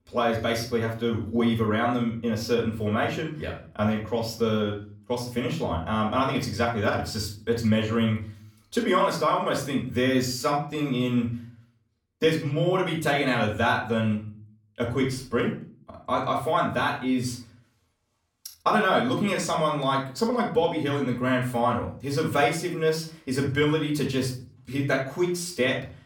players basically have to weave around them in a certain formation, yep. and then cross the cross the finish line. Um, and I think it's exactly that. It's just it's measuring. To be honest, I almost think there's something in, there's more to be taken out of that than a quick sprint. I, I find that is, I don't know. Looking at someone like someone like Bobby Hill in the grand final, his evasiveness, his ability to just hit that quick step,